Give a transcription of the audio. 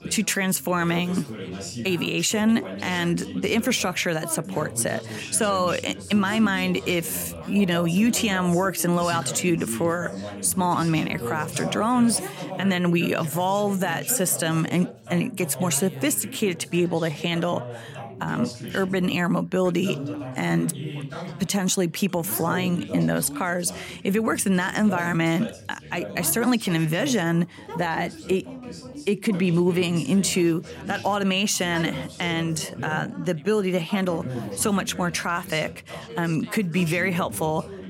to transforming aviation and the infrastructure that supports it. So in my mind, if you know UTM works in low altitude for small unmanned aircraft or drones, and then we evolve that system and and it gets more sophisticated to be able to handle um, urban air mobility and Potentially, people flying in those cars. If it works in that environment, I, I certainly can envision that it it could be moving into that automation and uh, the ability to handle so much more traffic um, could be very helpful